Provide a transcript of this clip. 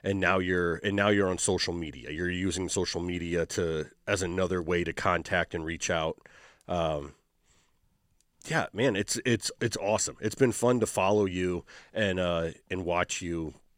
and now you're and now you're on social media. You're using social media to as another way to contact and reach out. Um, yeah, man, it's it's it's awesome. It's been fun to follow you and uh, and watch you,